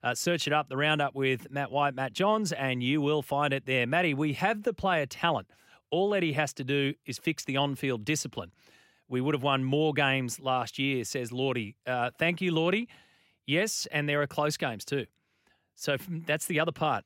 uh, search it up. The Roundup with Matt White, Matt Johns, and you will find it there. Matty, we have the player talent. All Eddie has to do is fix the on-field discipline. We would have won more games last year, says Lordy. Uh, Thank you, Lordy. Yes, and there are close games too. So from, that's the other part,